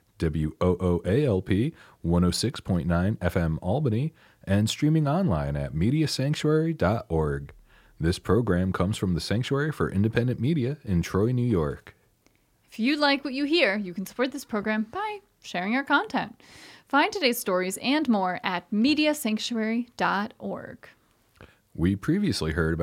WOOALP 106.9 FM Albany, and streaming online at Mediasanctuary.org. This program comes from the Sanctuary for Independent Media in Troy, New York. If you like what you hear, you can support this program by sharing our content. Find today's stories and more at Mediasanctuary.org. We previously heard